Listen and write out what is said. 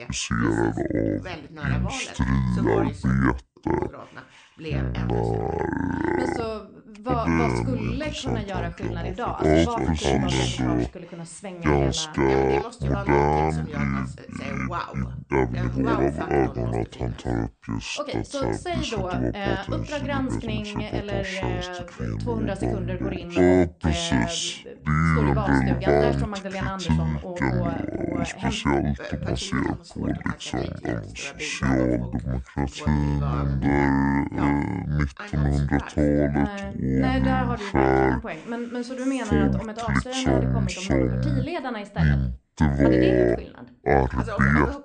av industriarbete. Mm. när eh, och det är en intressant tanke. Han har faktiskt, ja, att han är ändå ganska modern i, i, i, även i våra ögon. Att han tar upp just att så här, vi ska inte bara prata industriarbetare utan vi ska prata om tjänstekvinnor kvinnor och bönder också. Ja precis, Det är ju en relevant kritik ändå. Speciellt om man ser på liksom, den socialdemokratin under eh, 1900-talet och hur så här, folk liksom, som inte var